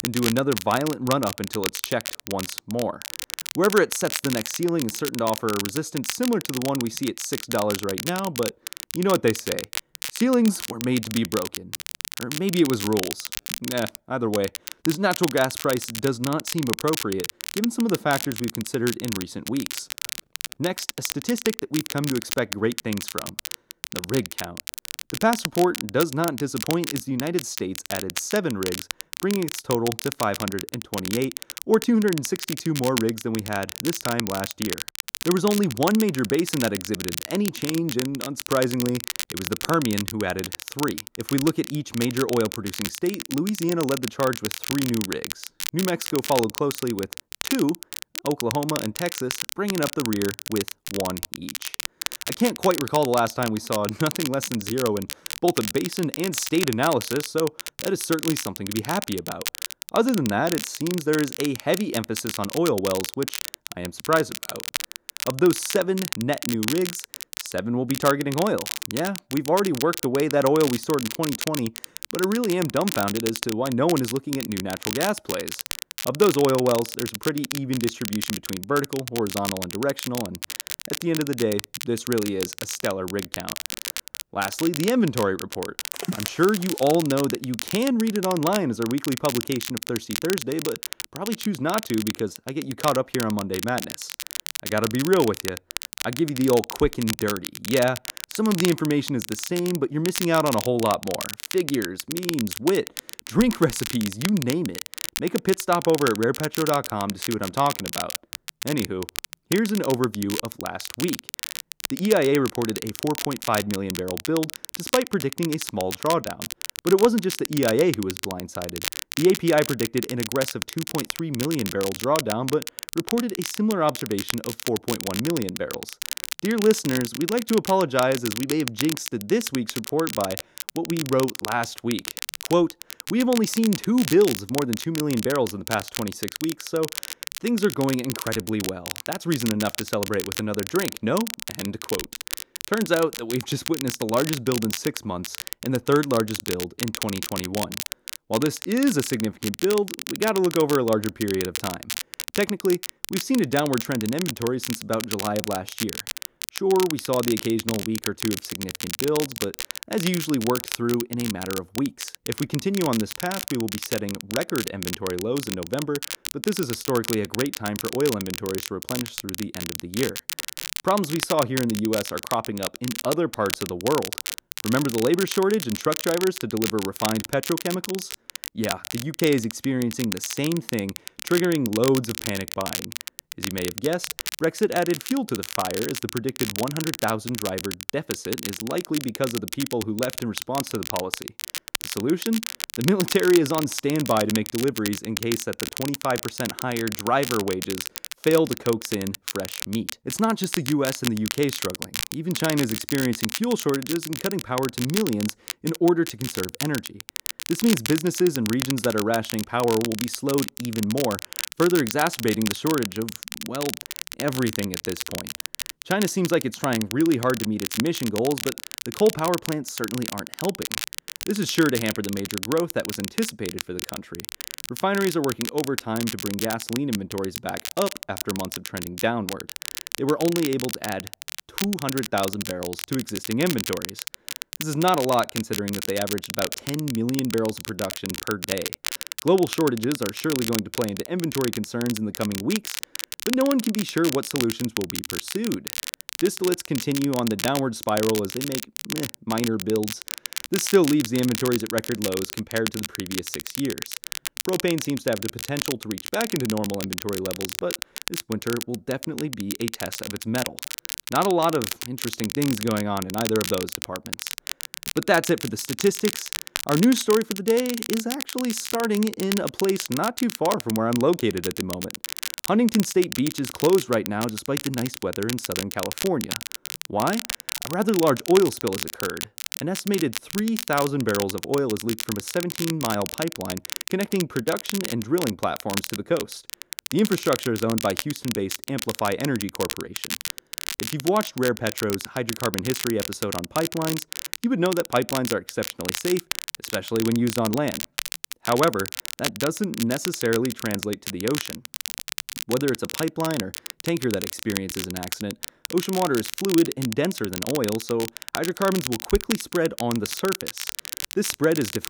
and do another violent run up until it's checked once more wherever it sets the next ceiling is certain to offer a resistance similar to the one we see at $6 right now but you know what they say ceilings were made to be broken or maybe it was rules yeah either way this natural gas price does not seem appropriate given some of the factors we've considered in recent weeks. Next, a statistic that we've come to expect great things from, the rig count. The past report does not disappoint as the United States added 7 rigs, bringing its total to 528 or 262 more rigs than we had this time last year. There was only one major basin that exhibited any change, and unsurprisingly, it was the Permian who added three. If we look at each major oil producing state, Louisiana led the charge with three new rigs. New Mexico followed closely with two, Oklahoma and Texas bringing up the rear with one each. I can't quite recall the last time we saw nothing less than zero in both a basin and state analysis, so that is certainly something to be happy about. Other than that, it seems there is a heavy emphasis on oil wells, which I am surprised about. Of those seven net new rigs, seven will be targeting oil. Yeah, we've already worked away that oil we stored in 2020, but I really am dumbfounded as to why no one is looking at new natural gas plays. Of those oil wells, there's a pretty even distribution between vertical, horizontal, and directional, and at the end of the day, this really is a stellar rig count. Lastly, the inventory report. I'm sure you all know that you can read it online as our weekly publication of Thirsty Thursday, but probably choose not to because I get you caught up here on Monday Madness. I gotta be real with you. I give you the old quick and dirty, yeah? Some of the information is the same, but you're missing out on a whole lot more. Figures, memes, wit, drink recipes, you name it. Make a pit stop over at rarepetro.com to see what I'm talking about. Anywho, here's an overview of last week. The EIA reported a 4.5 million barrel build, despite predicting a small drawdown. But it wasn't just the EIA who was blindsided. The API predicted an aggressive 2.3 million barrel drawdown, but Reported a similar observation of 4.1 million barrels. Dear listeners, we'd like to apologize as we may have jinxed this week's report by what we wrote last week. Quote, We have only seen two builds of more than 2 million barrels in the past 26 weeks, so things are going incredibly well. That's reason enough to celebrate with another drink, no? End quote. Turns out that we've just witnessed the largest build in six months and the third largest build in 2021. While this is a significant build, we gotta look over a larger period of time. Technically, we've seen a downward trend in inventory since about July of last year. Sure, we saw the occasional week or two of significant builds, but as usually worked through in a matter of weeks. If we continue on this path, we will be setting record inventory lows in November, but this is historically a great time for oil inventories to replenish through the end of the year. Problems we saw here in the US are cropping up in other parts of the world. Remember the labor shortage and truck drivers to deliver refined petrochemicals? Yeah, the UK is experiencing the same thing, triggering loads of panic buying. As you may have guessed, Brexit added fuel to the fire as the predicted 100,000 driver deficit is likely because of the people who left in response to the policy. The solution? The military is on standby to make deliveries in case that the 25% higher driver wages fail to coax in fresh meat. It's not just the US and the UK struggling, even China is experiencing fuel shortages and cutting power to millions in order to conserve energy. This means businesses and regions that are rationing power will be slowed even more, further exacerbating the shortage of, well, everything at this point. China seems like it's trying really hard to meet its mission goals, but the coal power plants certainly aren't helping. This is sure to hamper the major growth that was anticipated for the country. Refineries are working overtime to bring gasoline inventories back up after months of trending downward. They were only able to add 200,000 barrels to existing inventories. This is not a lot considering that they averaged about 10 million barrels of production per day. Global shortages are surely going to play into inventory concerns in the coming weeks, but no one can be sure what solutions will be pursued. Distillates continue on the downward spiral as they make meh, minor builds. This still leaves the inventories at record lows compared to the previous six years. Propane seems to have the potential to reach back into normal inventory levels, but this winter will definitely be a test of its metal. Not a lot of interesting things going on in either of those departments but that's it for the statistics our news story for the day is actually starting in a place not too far from where i'm located at the moment huntington state beach is closed right now despite the nice weather in southern california why a rather large oil spill has occurred an estimated 3000 barrels of oil is leaked from a 17-mile pipeline connecting production and drilling platforms to the coast the infrastructure is owned by houston-based amplify energy corporation if you've watched rare petro's hydrocarbon history episode on pipelines you would know that pipelines are exceptionally safe especially when used on land however that doesn't necessarily translate to the ocean whether it's a pipeline or tanker that experiences an accident ocean water is fluid and denser than oil so hydrocarbons will quickly spread on the surface this spread is